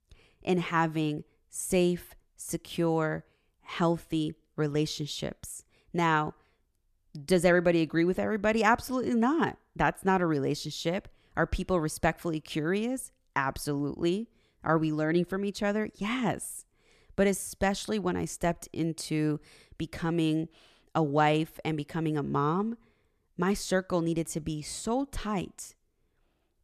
And having safe, secure, healthy relationships. Now, does everybody agree with everybody? Absolutely not. That's not a relationship. Are people respectfully curious? Absolutely. Are we learning from each other? Yes. But especially when I stepped into becoming a wife and becoming a mom, my circle needed to be so tight